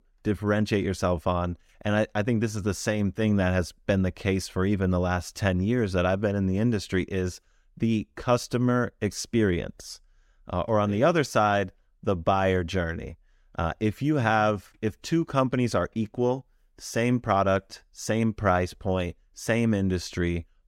differentiate yourself on, and I, I think this is the same thing that has been the case for even the last 10 years that I've been in the industry is the customer experience uh, or on the other side, the buyer journey. Uh, if you have, if two companies are equal, same product, same price point, same industry,